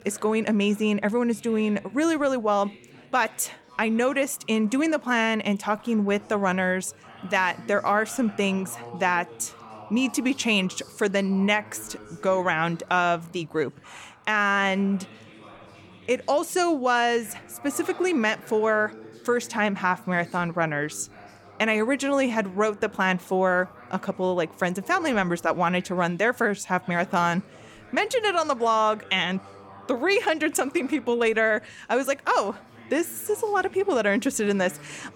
is going amazing. Everyone is doing really, really well. But I noticed in doing the plan and talking with the runners that there are some things that need to be changed for the next go round of the group. And it also was specifically meant for first time half marathon runners. And I originally had wrote the plan for a couple of like friends and family members that wanted to run their first half marathon. Mentioned it on the blog and 300 something people later I was like, "Oh, this is a lot of people that are interested in this.